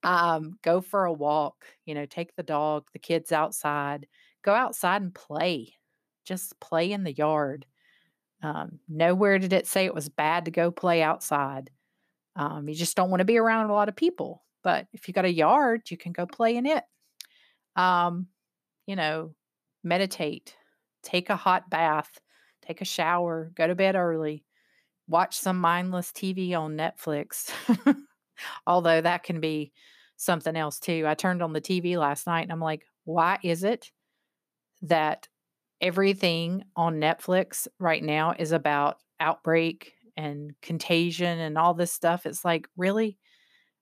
um, go for a walk, you know, take the dog, the kids outside. Go outside and play. Just play in the yard. Um, nowhere did it say it was bad to go play outside um, you just don't want to be around a lot of people but if you got a yard you can go play in it um, you know meditate take a hot bath take a shower go to bed early watch some mindless tv on netflix although that can be something else too i turned on the tv last night and i'm like why is it that Everything on Netflix right now is about outbreak and contagion and all this stuff. It's like, really?